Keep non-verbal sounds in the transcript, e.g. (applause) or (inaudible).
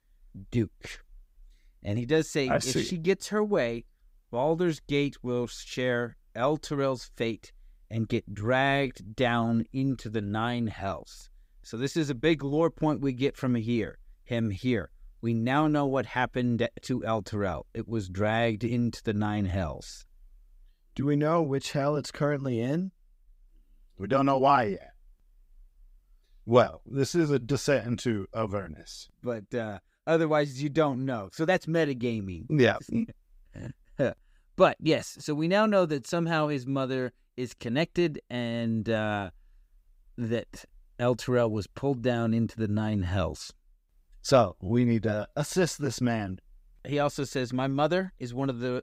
duke. and he does say, I if see. she gets her way, Baldur's gate will share El Tyrell's fate and get dragged down into the nine hells. so this is a big lore point we get from here, him here. we now know what happened to El Tyrell. it was dragged into the nine hells. do we know which hell it's currently in? We don't know why yet. Well, this is a descent into Avernus. But uh, otherwise, you don't know. So that's metagaming. Yeah. (laughs) but yes, so we now know that somehow his mother is connected and uh, that El was pulled down into the nine hells. So we need to assist this man. He also says My mother is one of the